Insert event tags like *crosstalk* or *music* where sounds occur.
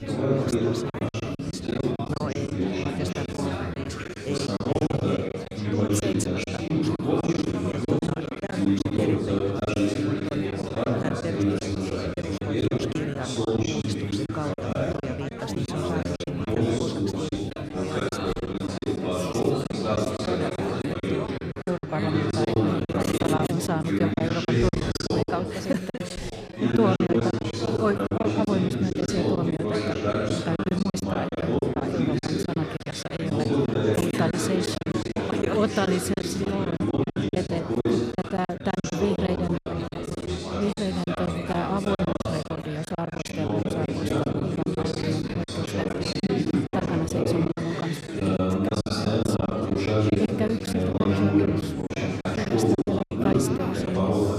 1975, no ei, 1935, ei, ei, ei, ei. ei. 1766. Että et, tota, et tämä on ollut se perintö, joka on tämän niinku perusoikeuskirjan uudistuksen kautta, mihin Tuija viittasi, niin se on saatu sitten ikään kuin osaksi EU-lainsäädäntöä. Niinku ja sitten eräs todella tunnettu europarlamentaarikko Heidi Hautala on saanut jopa Euroopan tuomioistuimen kautta sitten tuomioita, avoimuusmyönteisiä tuomioita, että täytyy muistaa, että turhaa Euroopan sanakirjassa ei ole *coughs* no, Ett, että, että tämä, tämä niin vihreiden, vihreiden toto, tämä avoimuusrekordi, jos arvoista ja perusarvoista hyvän hallinnon oikeusvaltion takana seisominen on myös pitkä, että se, Ehkä yksi sieltä perusoikeuskirjasta vielä taistelus oli niin